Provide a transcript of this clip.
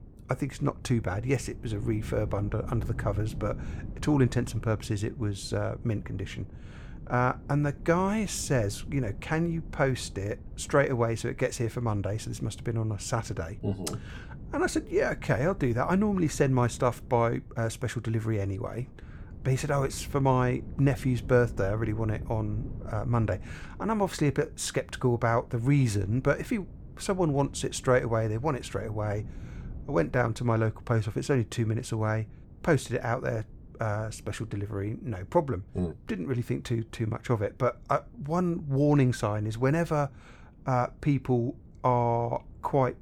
I think it's not too bad. Yes, it was a refurb under under the covers, but to all intents and purposes, it was uh, mint condition. Uh, and the guy says, you know, can you post it straight away so it gets here for Monday? So this must have been on a Saturday. Mm-hmm. And I said, yeah, okay, I'll do that. I normally send my stuff by uh, special delivery anyway. But he said, oh, it's for my nephew's birthday. I really want it on uh, Monday. And I'm obviously a bit skeptical about the reason. But if you someone wants it straight away, they want it straight away. I went down to my local post office. It's only two minutes away. Posted it out there. Uh, special delivery, no problem. Mm. Didn't really think too too much of it, but uh, one warning sign is whenever uh, people are quite